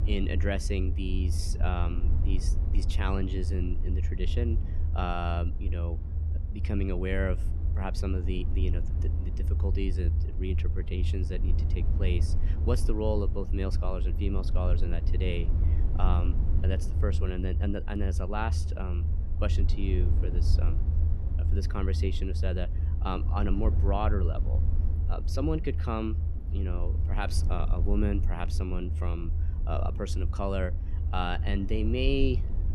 in addressing these um, these these challenges in in the tradition? Uh, you know becoming aware of perhaps some of the, the you know the, the difficulties and reinterpretations that need to take place what's the role of both male scholars and female scholars in that today um, and that's the first one and then and, the, and as a last um, question to you for this um, uh, for this conversation was um, on a more broader level uh, someone could come you know perhaps a, a woman perhaps someone from uh, a person of color uh, and they may